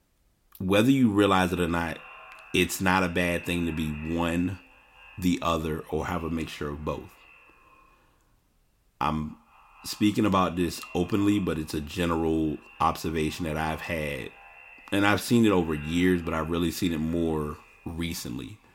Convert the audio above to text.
whether you realize it or not, it's not a bad thing to be one the other or have a mixture of both. I'm speaking about this openly, but it's a general observation that I've had and I've seen it over years, but I've really seen it more recently.